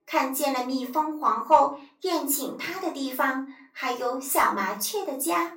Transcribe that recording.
看见了蜜蜂皇后宴请他的地方，还有小麻雀的家